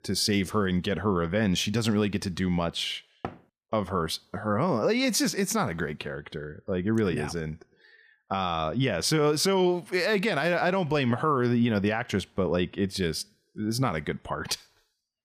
to save her and get her revenge. She doesn't really get to do much of her her own. It's just it's not a great character. Like it really no. isn't. Uh, yeah. So so again, I I don't blame her. You know the actress, but like it's just it's not a good part.